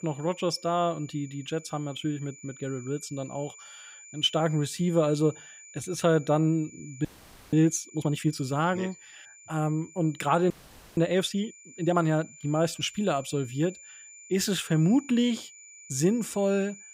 noch Rogers da und die, die Jets haben natürlich mit, mit Garrett Wilson dann auch einen starken Receiver. Also, es ist halt dann Bills, muss man nicht viel zu sagen. Nee. Ähm, und gerade in der AFC, in der man ja die meisten Spiele absolviert, ist es vermutlich sinnvoll,